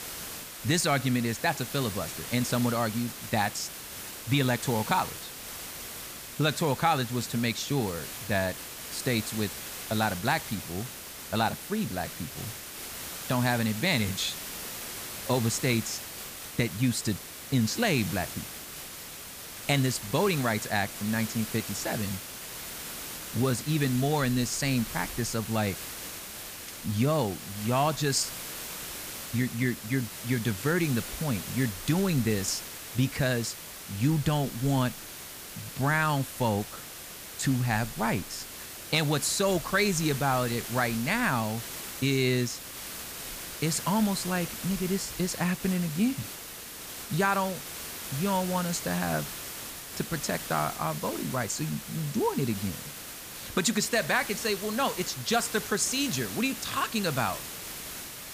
This argument is that's a filibuster. And some would argue that's the Electoral College. Electoral College was to make sure that states with a lot of black people, a lot of free black people, don't have an advantage over states. That used to enslave black people, and this Voting Rights Act from 1957 was even more in this same practice of like, yo, y'all just you're you're you're you're diverting the point. You're doing this because you don't want brown folk to have rights. And what's so crazy about it right now is it's almost like nigga, this is happening again. Y'all don't you don't want us to have to protect our, our voting rights. So you you doing it again. But you can step back and say, well, no, it's just a procedure. What are you talking about?